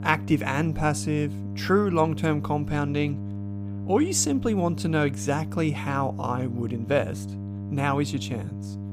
active and passive, true long term compounding, or you simply want to know exactly how I would invest, now is your chance.